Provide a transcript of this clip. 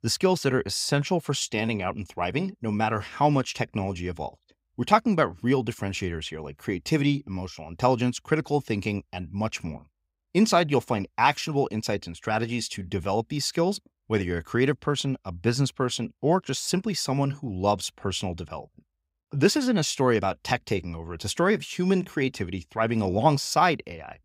The skills that are essential for standing out and thriving, no matter how much technology evolved. We're talking about real differentiators here, like creativity, emotional intelligence, critical thinking, and much more. Inside, you'll find actionable insights and strategies to develop these skills, whether you're a creative person, a business person, or just simply someone who loves personal development. This isn't a story about tech taking over, it's a story of human creativity thriving alongside AI.